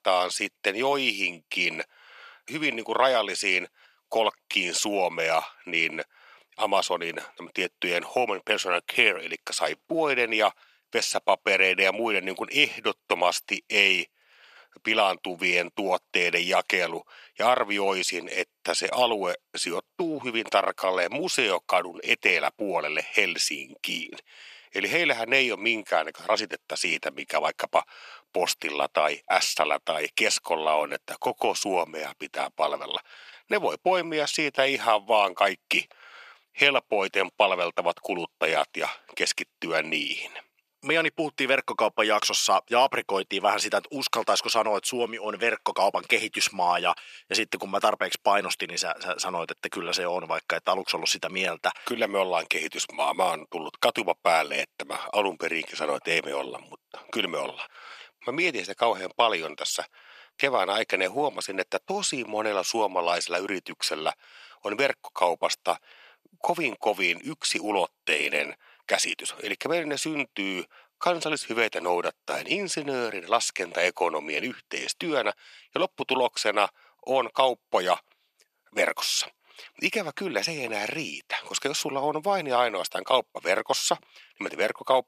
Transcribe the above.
sitten joihinkin hyvin niin kuin rajallisiin kolkkiin Suomea, niin Amazonin tiettyjen home and personal care, eli saipuiden ja vessapapereiden ja muiden niin kuin ehdottomasti ei pilaantuvien tuotteiden jakelu. Ja arvioisin, että se alue sijoittuu hyvin tarkalleen museokadun eteläpuolelle Helsinkiin. Eli heillähän ei ole minkään rasitetta siitä, mikä vaikkapa postilla tai s tai keskolla on, että koko Suomea pitää palvella. Ne voi poimia siitä ihan vaan kaikki helpoiten palveltavat kuluttajat ja keskittyä niihin. Me, Jani, puhuttiin verkkokauppajaksossa ja aprikoitiin vähän sitä, että uskaltaisiko sanoa, että Suomi on verkkokaupan kehitysmaa. Ja, ja sitten kun mä tarpeeksi painostin, niin sä, sä sanoit, että kyllä se on, vaikka et aluksi ollut sitä mieltä. Kyllä me ollaan kehitysmaa. Mä oon tullut katuma päälle, että mä alun perinkin sanoin, että ei me olla, mutta kyllä me ollaan. Mä mietin sitä kauhean paljon tässä kevään aikana ja huomasin, että tosi monella suomalaisella yrityksellä on verkkokaupasta – kovin kovin yksiulotteinen käsitys. Eli meillä syntyy kansallishyveitä noudattaen insinöörin laskentaekonomien yhteistyönä ja lopputuloksena on kauppoja verkossa. Ikävä kyllä se ei enää riitä, koska jos sulla on vain ja ainoastaan kauppa verkossa, nimeltä